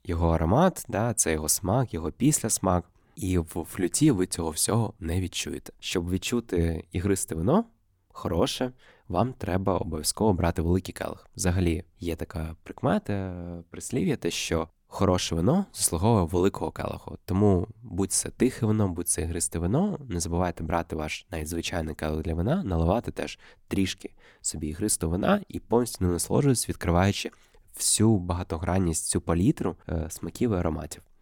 його аромат, да, це його смак, його післясмак, І в флюті ви цього всього не відчуєте, щоб відчути ігристе вино. Хороше, вам треба обов'язково брати великий келих. Взагалі є така прикмета прислів'я, те, що хороше вино заслуговує великого келиху. Тому будь це тихе вино, будь це ігристе вино, не забувайте брати ваш найзвичайний келих для вина, наливати теж трішки собі ігристого вина і повністю не сложусь, відкриваючи всю багатогранність цю палітру смаків і ароматів.